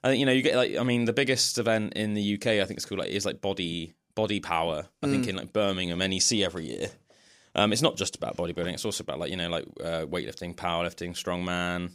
I think you know you get like I mean the biggest event in the UK I think it's called like is like body. Body power. I mm. think in like Birmingham NEC every year. Um, it's not just about bodybuilding. It's also about like you know like uh, weightlifting, powerlifting, strongman.